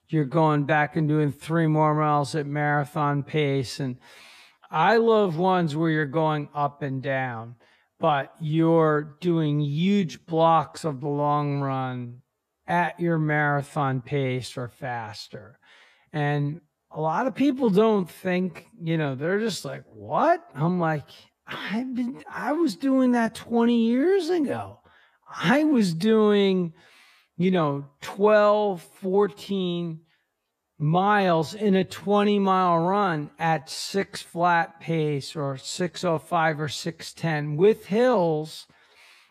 you're going back and doing three more miles at marathon pace and i love ones where you're going up and down but you're doing huge blocks of the long run at your marathon pace or faster and a lot of people don't think you know they're just like what i'm like i've been i was doing that 20 years ago i was doing you know 12 14 Miles in a twenty-mile run at six flat pace or six oh five or six ten with hills,